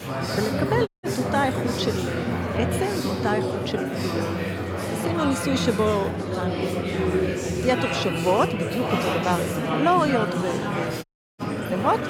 ולקבל את אותה איכות של עצם ואותה איכות של גדילה. אז עשינו ניסוי שבו נתנו אה, דיאטות שוות, בדיוק אותו דבר איזוקלוריות ו- וזהות,